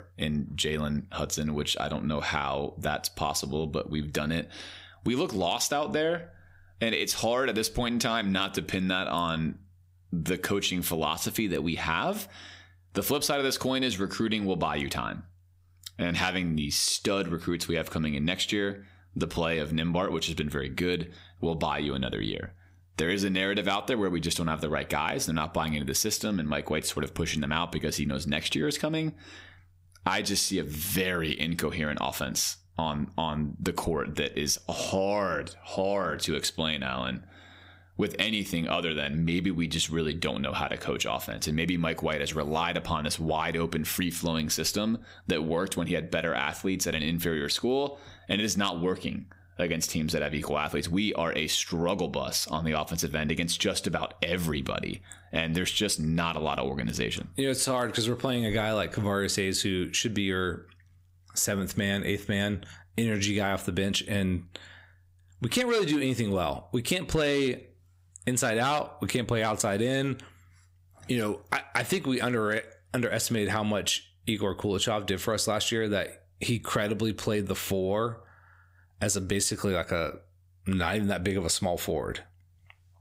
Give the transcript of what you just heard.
in Jalen Hudson, which I don't know how that's possible, but we've done it. We look lost out there. And it's hard at this point in time not to pin that on the coaching philosophy that we have. The flip side of this coin is recruiting will buy you time. And having the stud recruits we have coming in next year, the play of Nimbart, which has been very good, will buy you another year. There is a narrative out there where we just don't have the right guys. They're not buying into the system, and Mike White's sort of pushing them out because he knows next year is coming. I just see a very incoherent offense on, on the court that is hard, hard to explain, Alan, with anything other than maybe we just really don't know how to coach offense. And maybe Mike White has relied upon this wide open, free flowing system that worked when he had better athletes at an inferior school, and it is not working. Against teams that have equal athletes. We are a struggle bus on the offensive end against just about everybody. And there's just not a lot of organization. You know, it's hard because we're playing a guy like Kavarius Hayes who should be your seventh man, eighth man, energy guy off the bench. And we can't really do anything well. We can't play inside out. We can't play outside in. You know, I, I think we under underestimated how much Igor Kulichov did for us last year, that he credibly played the four. As a basically like a not even that big of a small forward,